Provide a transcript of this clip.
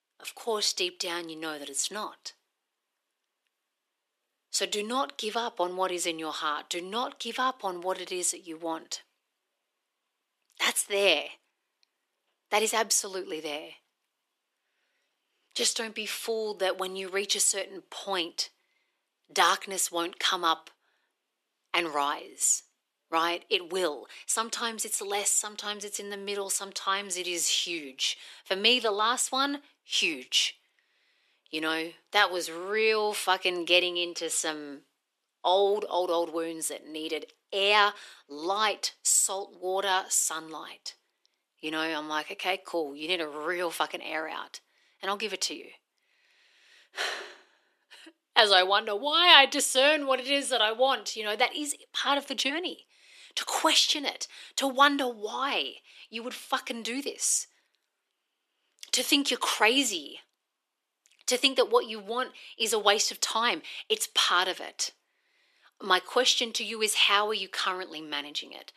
of course, deep down, you know that it's not. So do not give up on what is in your heart. Do not give up on what it is that you want. That's there. That is absolutely there. Just don't be fooled that when you reach a certain point, darkness won't come up and rise, right? It will. Sometimes it's less, sometimes it's in the middle, sometimes it is huge. For me, the last one, Huge. You know, that was real fucking getting into some old, old, old wounds that needed air, light, salt water, sunlight. You know, I'm like, okay, cool. You need a real fucking air out and I'll give it to you. As I wonder why I discern what it is that I want, you know, that is part of the journey to question it, to wonder why you would fucking do this. To think you're crazy, to think that what you want is a waste of time. It's part of it. My question to you is how are you currently managing it?